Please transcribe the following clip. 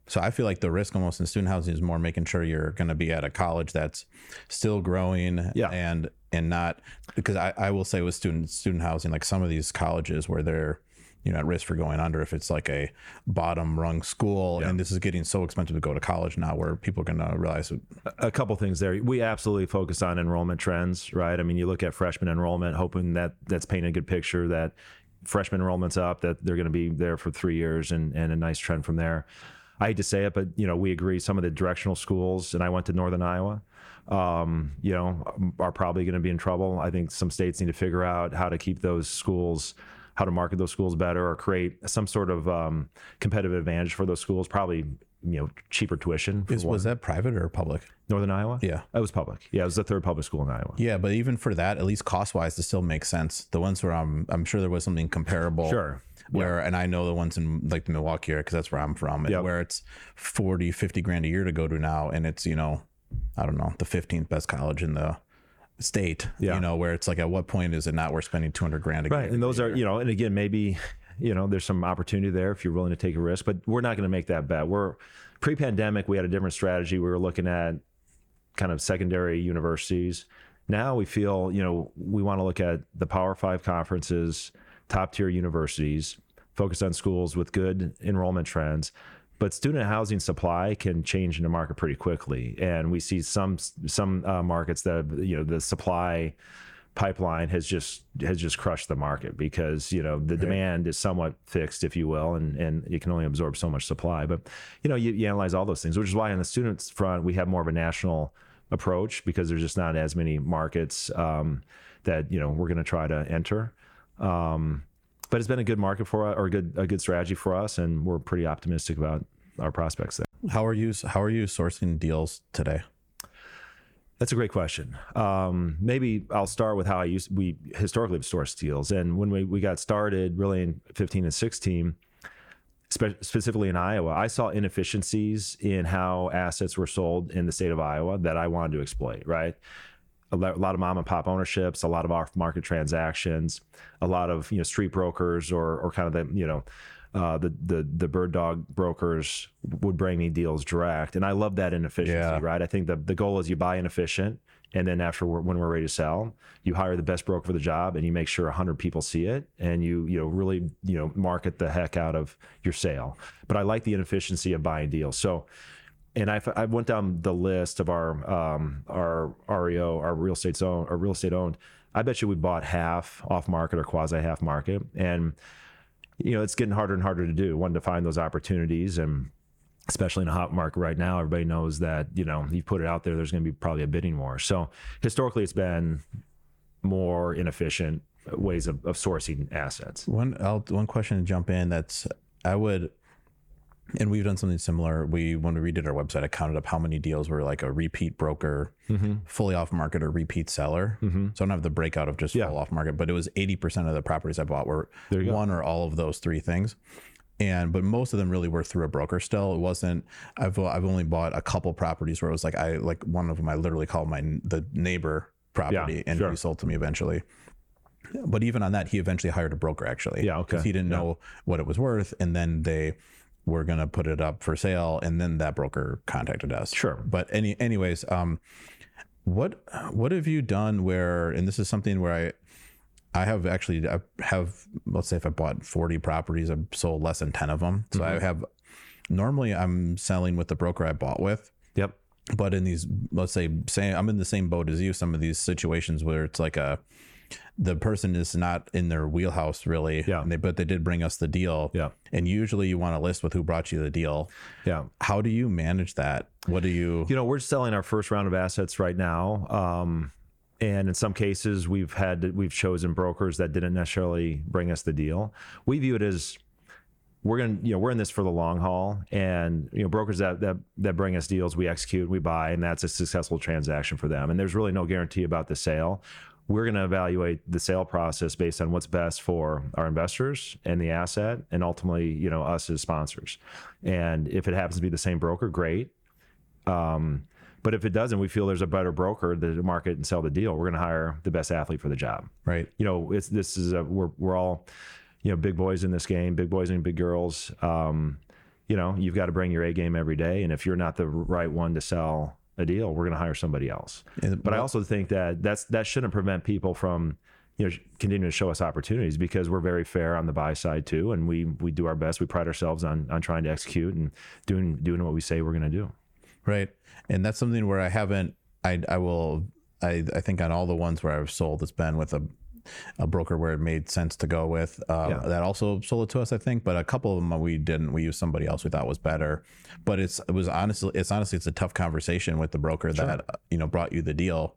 so I feel like the risk almost in student housing is more making sure you're gonna be at a college that's still growing yeah. and and not because I, I will say with student student housing, like some of these colleges where they're you know, at risk for going under if it's like a bottom rung school, yeah. and this is getting so expensive to go to college now, where people are going to realize it. a couple things. There, we absolutely focus on enrollment trends, right? I mean, you look at freshman enrollment, hoping that that's painting a good picture that freshman enrollments up, that they're going to be there for three years, and and a nice trend from there. I hate to say it, but you know, we agree some of the directional schools, and I went to Northern Iowa, um, you know, are probably going to be in trouble. I think some states need to figure out how to keep those schools. How to market those schools better or create some sort of um competitive advantage for those schools probably you know cheaper tuition Is, was that private or public northern iowa yeah it was public yeah it was the third public school in iowa yeah but even for that at least cost-wise this still makes sense the ones where i'm i'm sure there was something comparable sure where yeah. and i know the ones in like the milwaukee area because that's where i'm from yeah where it's 40 50 grand a year to go to now and it's you know i don't know the 15th best college in the State, yeah. you know, where it's like, at what point is it not worth spending two hundred grand? Right, and those year? are, you know, and again, maybe, you know, there's some opportunity there if you're willing to take a risk. But we're not going to make that bet. We're pre-pandemic, we had a different strategy. We were looking at kind of secondary universities. Now we feel, you know, we want to look at the Power Five conferences, top tier universities, focused on schools with good enrollment trends. But student housing supply can change in the market pretty quickly, and we see some some uh, markets that have, you know the supply pipeline has just has just crushed the market because you know the right. demand is somewhat fixed, if you will, and and it can only absorb so much supply. But you know, you, you analyze all those things, which is why on the student front, we have more of a national approach because there's just not as many markets um, that you know we're going to try to enter. Um, but it's been a good market for us, or a good a good strategy for us, and we're pretty optimistic about our prospects there. How are you, how are you sourcing deals today? That's a great question. Um, maybe I'll start with how I use, we historically have sourced deals. And when we, we got started really in 15 and 16, spe- specifically in Iowa, I saw inefficiencies in how assets were sold in the state of Iowa that I wanted to exploit, right? A, le- a lot of mom and pop ownerships, a lot of off market transactions, a lot of, you know, street brokers or, or kind of the, you know, uh, the the the bird dog brokers would bring me deals direct, and I love that inefficiency, yeah. right? I think the the goal is you buy inefficient, and then after when we're ready to sell, you hire the best broker for the job, and you make sure hundred people see it, and you you know really you know market the heck out of your sale. But I like the inefficiency of buying deals. So, and I I went down the list of our um our REO our real estate zone our real estate owned. I bet you we bought half off market or quasi half market, and you know it's getting harder and harder to do. One to find those opportunities, and especially in a hot market right now, everybody knows that. You know, you put it out there, there's going to be probably a bidding war. So historically, it's been more inefficient ways of, of sourcing assets. One, I'll, one question to jump in—that's I would. And we've done something similar. We when we redid our website, I counted up how many deals were like a repeat broker, mm-hmm. fully off market, or repeat seller. Mm-hmm. So I don't have the breakout of just yeah. full off market, but it was eighty percent of the properties I bought were there one go. or all of those three things. And but most of them really were through a broker. Still, it wasn't. I've I've only bought a couple properties where it was like I like one of them. I literally called my the neighbor property yeah, and sure. he sold to me eventually. But even on that, he eventually hired a broker actually. Yeah, because okay. he didn't yeah. know what it was worth, and then they we're gonna put it up for sale and then that broker contacted us. Sure. But any anyways, um what what have you done where and this is something where I I have actually I have let's say if I bought 40 properties, I've sold less than 10 of them. So mm-hmm. I have normally I'm selling with the broker I bought with. Yep. But in these let's say same I'm in the same boat as you some of these situations where it's like a the person is not in their wheelhouse, really. Yeah, and they, but they did bring us the deal. Yeah. And usually you want to list with who brought you the deal. Yeah. How do you manage that? What do you. You know, we're selling our first round of assets right now. Um, And in some cases we've had we've chosen brokers that didn't necessarily bring us the deal. We view it as we're going to you know, we're in this for the long haul. And, you know, brokers that, that that bring us deals, we execute, we buy. And that's a successful transaction for them. And there's really no guarantee about the sale. We're going to evaluate the sale process based on what's best for our investors and the asset, and ultimately, you know, us as sponsors. And if it happens to be the same broker, great. Um, but if it doesn't, we feel there's a better broker to market and sell the deal. We're going to hire the best athlete for the job. Right. You know, it's this is a we're, we're all, you know, big boys in this game, big boys and big girls. Um, You know, you've got to bring your A game every day. And if you're not the right one to sell, a deal, we're going to hire somebody else. And but what? I also think that that's that shouldn't prevent people from you know sh- continuing to show us opportunities because we're very fair on the buy side too, and we we do our best. We pride ourselves on on trying to execute and doing doing what we say we're going to do. Right, and that's something where I haven't. I I will. I, I think on all the ones where I've sold, it's been with a a broker where it made sense to go with uh, yeah. that. Also sold it to us, I think. But a couple of them we didn't. We used somebody else we thought was better but it's, it was honestly, it's honestly, it's a tough conversation with the broker sure. that, you know, brought you the deal.